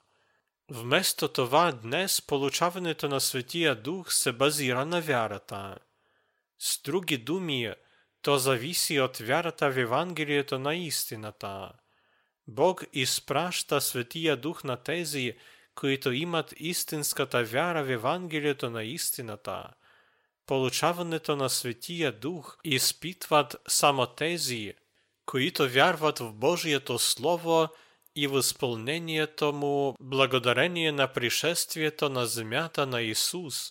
Вместо това днес то на святия дух се базира на вярата струги думи, то зависіє от вярата в евангеліє на істинната бог і спрашта святий дух на тезий които имат істинската вяра в евангеліє на істинната получаване то на, Получав на святий дух і спитват само тезий които вярват в боже слово і в исполнення тому благодарення на пришестя то на змят на ісус